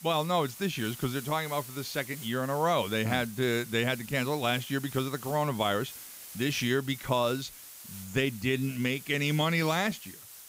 well no it's this year's because they're talking about for the second year in a row they had to, they had to cancel it last year because of the coronavirus this year because they didn't make any money last year.